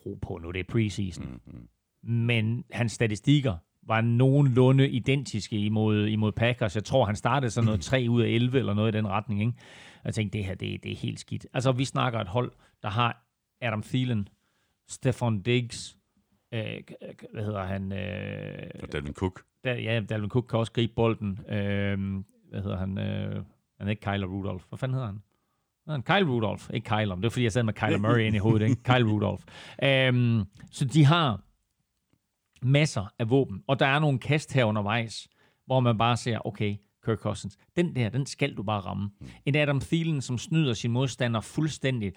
ro på nu, det er preseason. Mm-hmm. Men hans statistikker var nogenlunde identiske imod, imod Packers. Jeg tror, han startede sådan noget 3 ud af 11, eller noget i den retning. Ikke? Jeg tænkte, det her, det, det er helt skidt. Altså, vi snakker et hold, der har Adam Thielen Stefan Diggs, øh, hvad hedder han? Øh, Dalvin Cook. Da, ja, Dalvin Cook kan også gribe bolden. Øh, hvad hedder han? Øh, han er ikke Kyler Rudolph. Hvad fanden hedder han? Han hedder han Kyle Rudolph. Ikke Kyler. Det er fordi, jeg sad med Kyler Murray ind i hovedet. Ikke? Kyle Rudolph. Um, så de har masser af våben. Og der er nogle kast her undervejs, hvor man bare ser, okay, Kirk Cousins. Den der, den skal du bare ramme. En Adam Thielen, som snyder sin modstander fuldstændig